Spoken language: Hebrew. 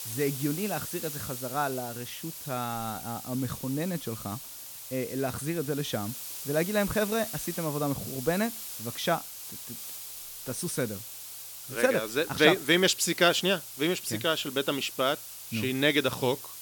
זה הגיוני להחזיר את זה חזרה לרשות המכוננת שלך, להחזיר את זה לשם, ולהגיד להם, חבר'ה, עשיתם עבודה מחורבנת, בבקשה, תעשו סדר. זה רגע, זה, עכשיו. ו- ואם יש פסיקה, שנייה, ואם יש כן. פסיקה של בית המשפט no. שהיא נגד החוק,